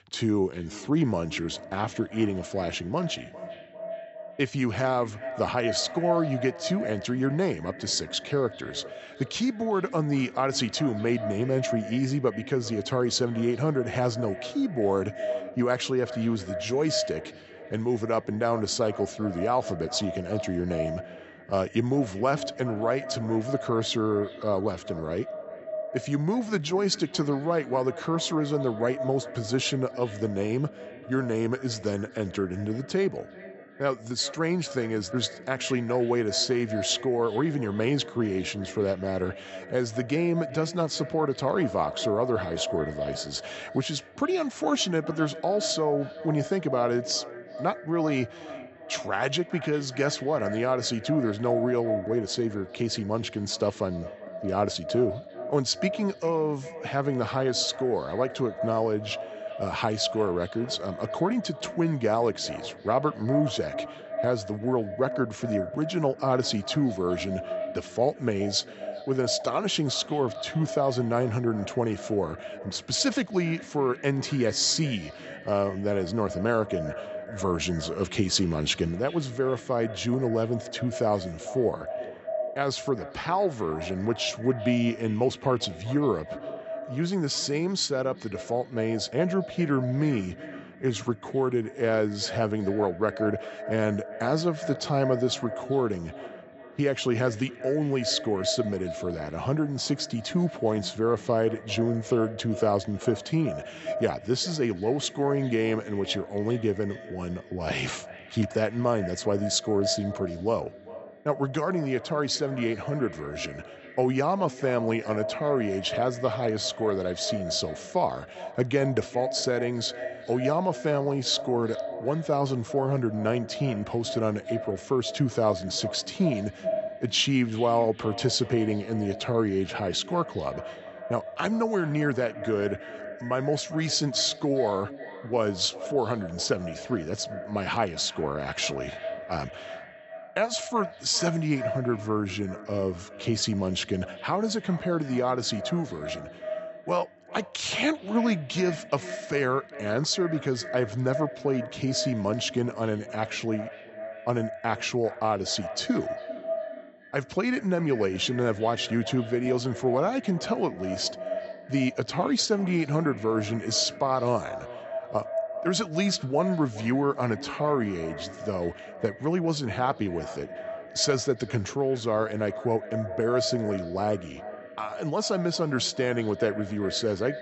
2, and 3 munchers after eating a flashing munchie. If you have the highest score, you get to enter your name up to six characters. The keyboard on the Odyssey 2 made name entry easy, but because the Atari 7800 has no keyboard, you actually have to use the joystick and move it up and down to cycle through the alphabet so you can enter your name. Uh, you move left and right to move the cursor uh, left and right. If you move the joystick to the right while the cursor is in the rightmost position of the name, your name is then entered into the table. Now, the strange thing is there's actually no way to save your score or even your maze creations for that matter, as the game does not support Atari Vox or other high score devices, which is pretty unfortunate. But there's also, when you think about it, it's not really tragic because guess what? On the Odyssey 2, there's no real way to save your Casey Munchkin stuff on the Odyssey 2. Oh, and speaking of having the highest score, I like to acknowledge uh, high score records. Um, according to Twin Galaxies, Robert Mruzek has the world record for the original Odyssey 2 version, Default Maze, with an astonishing score of 2,924, um, specifically for NTSC, uh, that is, North American versions of Casey Munchkin. That was verified June 11, 2004 as for the pal version which would be in most parts of europe using the same setup the default maze andrew peter me is recorded as having the world record and as of the time of this recording he actually has the only score submitted for that 162 points verified june 3rd 2015 yeah this is a low scoring game in which you're only given one life keep that in mind that's why these scores seem pretty low now regarding the Atari 7800 version, Oyama Family on Atari Age has the highest score that I've seen so far. Again, default settings, Oyama Family scored 1419 posted on April 1st, 2016, achieved while participating in the Atari Age High Score Club. Now, I'm nowhere near that good. My most recent score was 473. That's my highest score actually. Um as for the 7800 version of casey munchkin how does it compare to the odyssey 2 version well i can't really give a fair answer because i've never played casey munchkin on an actually on an actual odyssey 2 i've played it in emulation and i've watched youtube videos and for what i can tell at least the atari 7800 version is spot on there's at least one reviewer on atari age though that really wasn't happy with it says that the controls are and i quote embarrassingly laggy uh, unless i'm misunderstanding what that reviewer says i